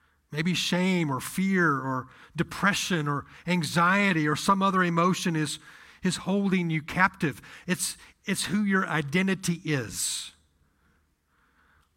Maybe shame or fear or depression or anxiety or some other emotion is, is holding you captive. It's, it's who your identity is.